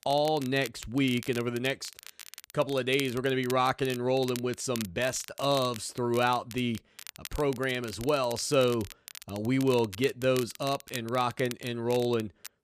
all next week, and over the next couple of days, we're going to be rocking and rolling with some best ofs throughout the program as well. So, uh, we will get those up and rocking and rolling